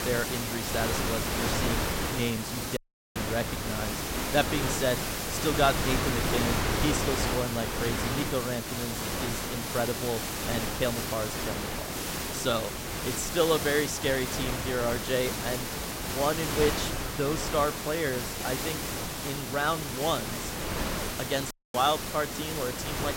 their injury status was, you were seeing names you definitely recognize. That being said, still got Nathan McKinnon. He's still scoring like crazy. Miko Ranton is, is incredible. And Kale McCarr is Kale McCarr. So it's still a very scary team here, RJ, and one in which those star players, I think, in round ones, Against wild card team or a team